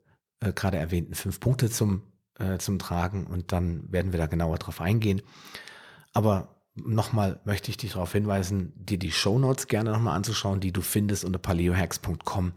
äh, gerade erwähnten fünf Punkte zum, äh, zum Tragen und dann werden wir da genauer drauf eingehen. Aber nochmal möchte ich dich darauf hinweisen, dir die Shownotes gerne nochmal anzuschauen, die du findest unter